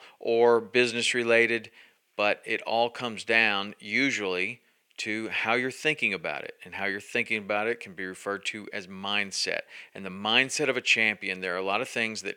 or business related, but it all comes down usually to how you're thinking about it. And how you're thinking about it can be referred to as mindset. And the mindset of a champion, there are a lot of things that